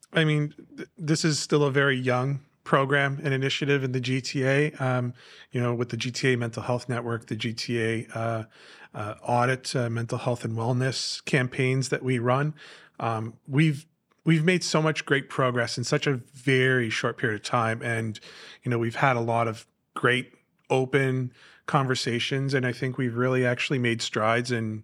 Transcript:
I mean, th- this is still a very young program and initiative in the GTA. Um, you know, with the GTA Mental Health Network, the GTA uh, uh, Audit uh, Mental Health and Wellness campaigns that we run, um, we've we've made so much great progress in such a very short period of time, and you know, we've had a lot of great open conversations, and I think we've really actually made strides in